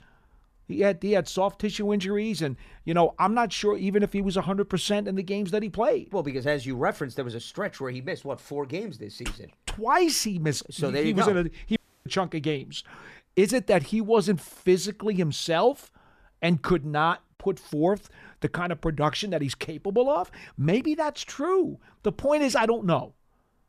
He had he had soft tissue injuries. And, you know, I'm not sure even if he was 100% in the games that he played. Well, because as you referenced, there was a stretch where he missed, what, four games this season? Twice he missed. So he, there you he, go. Was in a, he a chunk of games. Is it that he wasn't physically himself and could not put forth the kind of production that he's capable of? Maybe that's true. The point is, I don't know.